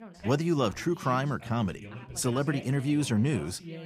Whether you love true crime or comedy, celebrity interviews or news,